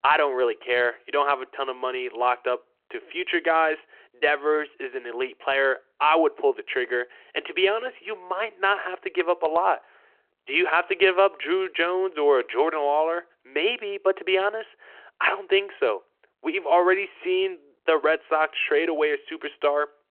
I don't really care. You don't have a ton of money locked up to future guys. Devers is an elite player. I would pull the trigger. And to be honest, you might not have to give up a lot. Do you have to give up Drew Jones or Jordan Lawler? Maybe, but to be honest, I don't think so. We've already seen the Red Sox trade away a superstar